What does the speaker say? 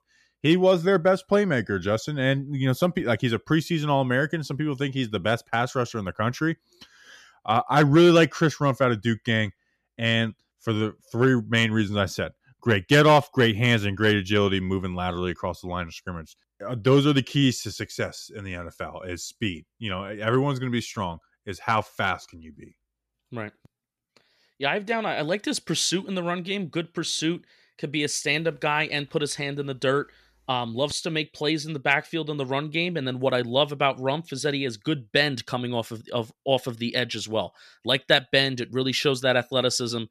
he was their best playmaker justin and you know some people like he's a preseason all-american some people think he's the best pass rusher in the country uh, i really like chris rumph out of duke gang and for the three main reasons i said great get off great hands and great agility moving laterally across the line of scrimmage uh, those are the keys to success in the nfl is speed you know everyone's going to be strong is how fast can you be right yeah, I've down. I like his pursuit in the run game. Good pursuit could be a stand-up guy and put his hand in the dirt. Um, loves to make plays in the backfield in the run game. And then what I love about Rumpf is that he has good bend coming off of, of off of the edge as well. Like that bend, it really shows that athleticism.